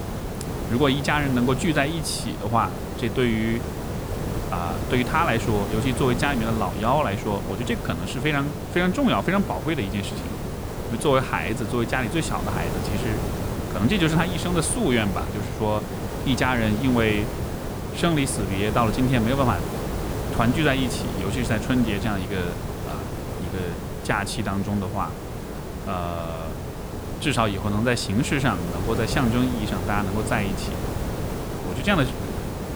如果一家人能够聚在一起的话，这对于啊、呃，对于他来说，尤其作为家里面的老幺来说，我觉得这个可能是非常非常重要、非常宝贵的一件事情。因为作为孩子，作为家里最小的孩子，其实可能这就是他一生的夙愿吧。就是说，一家人因为生离死别，到了今天没有办法团聚在一起，尤其是在春节这样一个啊、呃、一个假期当中的话，呃。至少以后能在形式上，能够在象征意义上，大家能够在一起，我觉得这样的